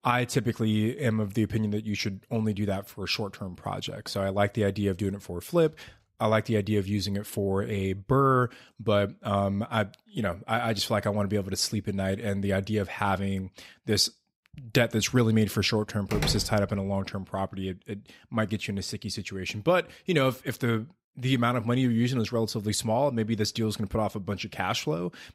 I typically am of the opinion that you should only do that for a short term project. So I like the idea of doing it for a flip. I like the idea of using it for a burr, but um, I, you know, I, I just feel like I want to be able to sleep at night. And the idea of having this debt that's really made for short-term purposes tied up in a long-term property, it, it might get you in a sticky situation. But you know, if, if the the amount of money you're using is relatively small, maybe this deal is going to put off a bunch of cash flow.